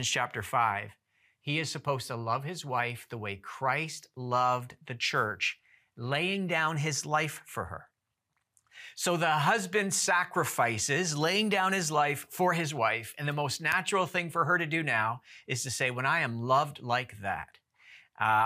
chapter 5 he is supposed to love his wife the way christ loved the church laying down his life for her so the husband sacrifices, laying down his life for his wife, and the most natural thing for her to do now is to say, "When I am loved like that, uh,